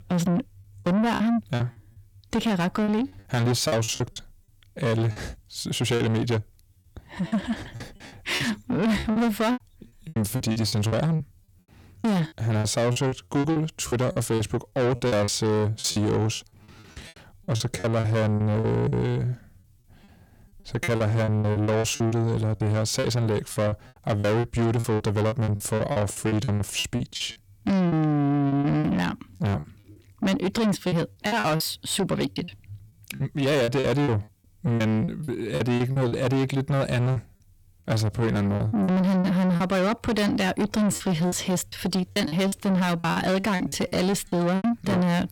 og sådan undvære ham. Ja. Det kan jeg ret godt lide. Han er lidt savsøgt. Alle sociale medier. Hvorfor? fordi de censurerer ham. Ja. Han har sagsøgt Google, Twitter og Facebook og deres uh, CEO's. Og så kalder han. Øh, så kalder han uh, lawsuit'et eller det her sagsanlæg for a very beautiful development for our freedom of speech. Mm. Ja. ja. Men ytringsfrihed er også super vigtigt. Ja, ja, det er det jo men er det ikke, noget, er det ikke lidt noget andet? Altså på en eller anden måde. Jamen han, han hopper jo op på den der ytringsfrihedshest, fordi den hest, den har jo bare adgang til alle steder. Ikke? Den, er,